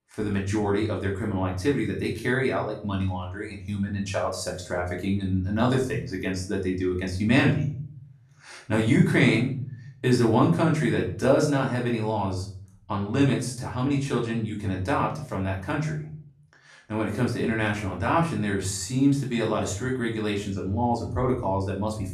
for the majority of their criminal activity that they carry out, like money laundering and human and child sex trafficking and, and other things against, that they do against humanity. Now, Ukraine is the one country that does not have any laws on limits to how many children you can adopt from that country. And when it comes to international adoption, there seems to be a lot of strict regulations and laws and protocols that must be